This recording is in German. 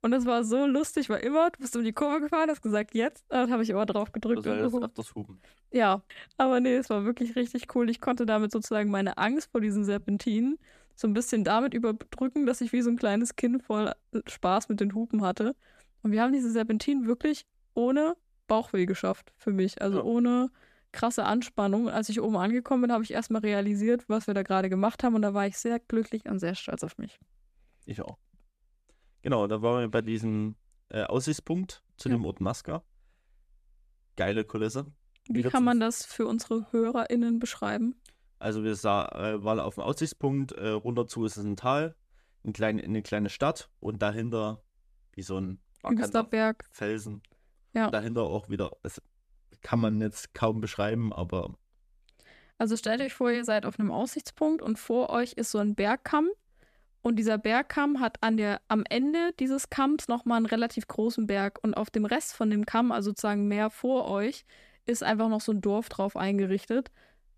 und das war so lustig. War immer, du bist um die Kurve gefahren, hast gesagt jetzt, dann habe ich immer drauf gedrückt. jetzt das heißt, jetzt das, das hupen. Ja, aber nee, es war wirklich richtig cool. Ich konnte damit sozusagen meine Angst vor diesen Serpentinen so ein bisschen damit überdrücken, dass ich wie so ein kleines Kind voll Spaß mit den Hupen hatte. Und wir haben diese Serpentinen wirklich ohne Bauchweh geschafft für mich, also ja. ohne. Krasse Anspannung. Als ich oben angekommen bin, habe ich erstmal realisiert, was wir da gerade gemacht haben. Und da war ich sehr glücklich und sehr stolz auf mich. Ich auch. Genau, da waren wir bei diesem äh, Aussichtspunkt zu ja. dem Ort Maska. Geile Kulisse. Wieder wie kann man das für unsere HörerInnen beschreiben? Also, wir sah, waren auf dem Aussichtspunkt, äh, runter zu ist ein Tal, ein klein, eine kleine Stadt und dahinter wie so ein Mark- Felsen. Ja. Und dahinter auch wieder kann man jetzt kaum beschreiben, aber also stellt euch vor ihr seid auf einem Aussichtspunkt und vor euch ist so ein Bergkamm und dieser Bergkamm hat an der am Ende dieses Kamms noch mal einen relativ großen Berg und auf dem Rest von dem Kamm also sozusagen mehr vor euch ist einfach noch so ein Dorf drauf eingerichtet